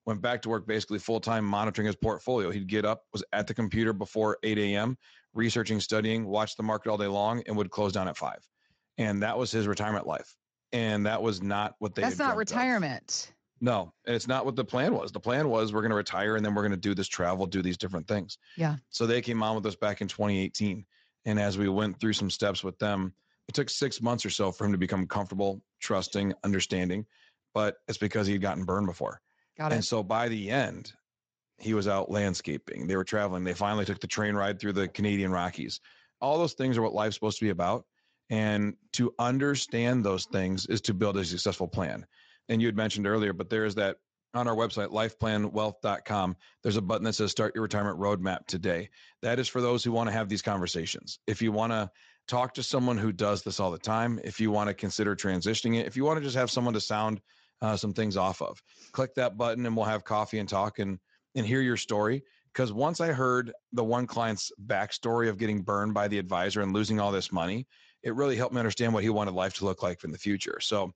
went back to work basically full time monitoring his portfolio. He'd get up, was at the computer before 8 a.m., researching, studying, watched the market all day long, and would close down at five. And that was his retirement life. And that was not what they. That's had not retirement. Of. No, and it's not what the plan was. The plan was we're going to retire and then we're going to do this travel, do these different things. Yeah. So they came on with us back in 2018, and as we went through some steps with them, it took six months or so for him to become comfortable, trusting, understanding. But it's because he had gotten burned before. Got it. And so by the end, he was out landscaping. They were traveling. They finally took the train ride through the Canadian Rockies. All those things are what life's supposed to be about and to understand those things is to build a successful plan and you had mentioned earlier but there is that on our website lifeplanwealth.com there's a button that says start your retirement roadmap today that is for those who want to have these conversations if you want to talk to someone who does this all the time if you want to consider transitioning it if you want to just have someone to sound uh, some things off of click that button and we'll have coffee and talk and, and hear your story because once i heard the one client's backstory of getting burned by the advisor and losing all this money it really helped me understand what he wanted life to look like in the future so